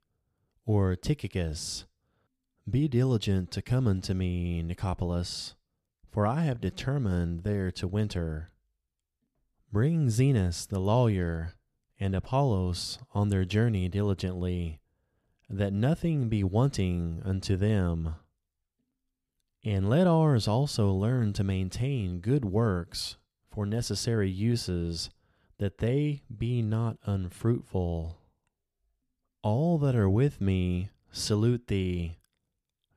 or Tychicus? Be diligent to come unto me, Nicopolis, for I have determined there to winter. Bring Zenos the lawyer and Apollos on their journey diligently, that nothing be wanting unto them. And let ours also learn to maintain good works for necessary uses, that they be not unfruitful. All that are with me salute thee.